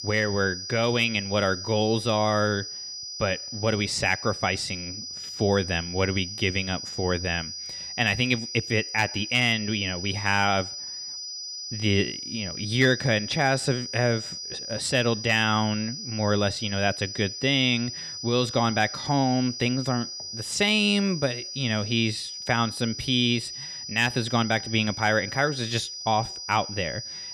where we're going and what our goals are but what are we sacrificing for them what are we giving up for them and i think if if it, at the end you know we have the you know, Yurika and Chas have, have settled down more or less. You know, that's a good thing. Will's gone back home, things aren't the same, but you know, he's found some peace. Nath has gone back to being a pirate, and Kairos is just off out there.